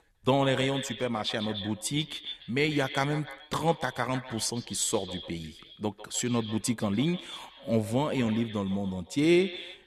Dans les rayons de supermarché à notre boutique. Mais il y a quand même. 30 à 40 qui sortent du pays. Donc, sur notre boutique en ligne, on vend et on livre dans le monde entier.